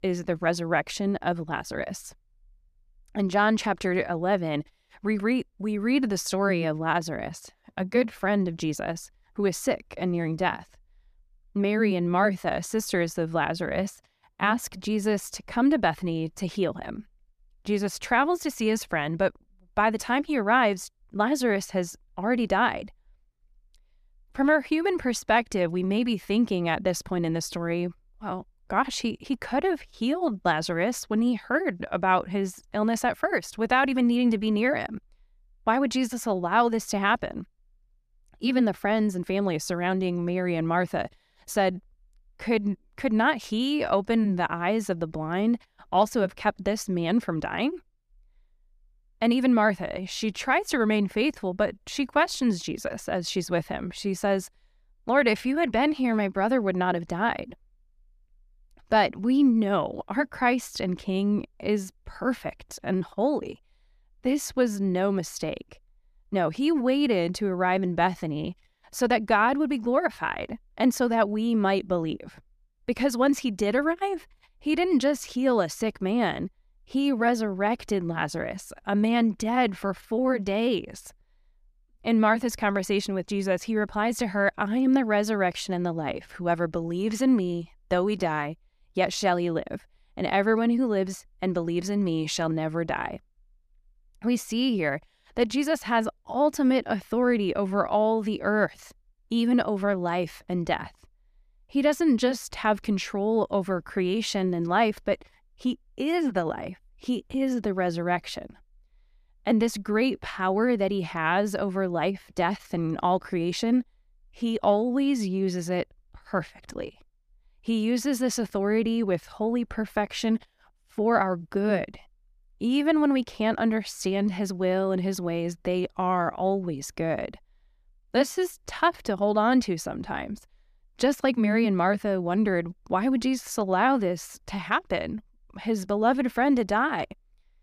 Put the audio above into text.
is the resurrection of Lazarus. In John chapter 11, we, re- we read the story of Lazarus, a good friend of Jesus, who is sick and nearing death. Mary and Martha, sisters of Lazarus, ask Jesus to come to Bethany to heal him. Jesus travels to see his friend, but by the time he arrives, Lazarus has already died from our human perspective we may be thinking at this point in the story well gosh he, he could have healed lazarus when he heard about his illness at first without even needing to be near him why would jesus allow this to happen even the friends and family surrounding mary and martha said could, could not he open the eyes of the blind also have kept this man from dying and even Martha, she tries to remain faithful, but she questions Jesus as she's with him. She says, Lord, if you had been here, my brother would not have died. But we know our Christ and King is perfect and holy. This was no mistake. No, He waited to arrive in Bethany so that God would be glorified and so that we might believe. Because once He did arrive, He didn't just heal a sick man. He resurrected Lazarus, a man dead for four days. In Martha's conversation with Jesus, he replies to her, I am the resurrection and the life. Whoever believes in me, though he die, yet shall he live, and everyone who lives and believes in me shall never die. We see here that Jesus has ultimate authority over all the earth, even over life and death. He doesn't just have control over creation and life, but he is the Life, He is the Resurrection. And this great power that He has over life, death, and all creation, He always uses it perfectly. He uses this authority with holy perfection for our good. Even when we can't understand His will and His ways, they are always good. This is tough to hold on to sometimes, just like Mary and Martha wondered, Why would Jesus allow this to happen? His beloved friend to die.